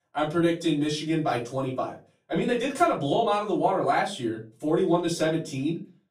I'm predicting Michigan by 25. I mean, they did kind of blow him out of the water last year, 41 to 17.